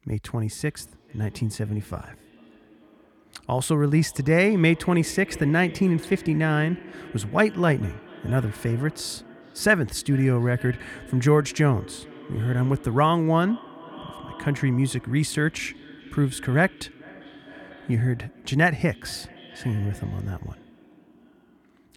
may 26th 1975 also released today may 26th 1959 was white lightning and other favorites. Seventh studio record from George Jones. We heard I'm with the wrong one. And if my country music research proves correct, you heard Jeanette Hicks singing with him on that one.